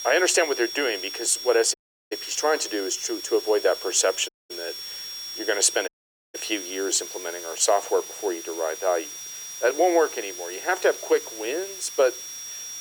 I understand what they're doing because what SAP is trying to do is to to avoid that perception that you're going to spend a few years implementing our software before you derive value. That won't work anymore. You have to have quick wins. But